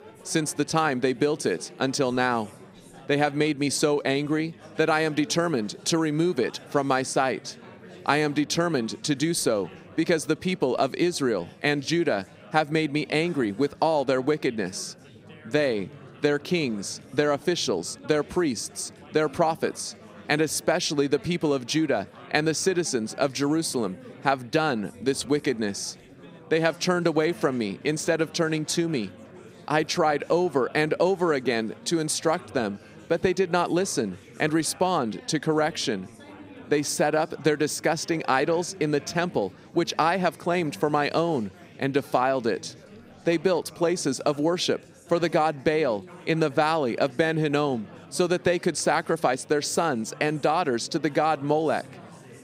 since the time they built it until now. They have made me so angry that I am determined to remove it from my sight. I am determined to do so because the people of Israel and Judah have made me angry with all their wickedness. They, their kings, their officials, their priests, their prophets, and especially the people of Judah and the citizens of Jerusalem have done this wickedness. They have turned away from me instead of turning to me. I tried over and over again to instruct them, but they did not listen and respond to correction. They set up their disgusting idols in the temple, which I have claimed for my own, and defiled it. They built places of worship for the god Baal in the valley of Ben Hinnom so that they could sacrifice their sons and daughters to the god Molech.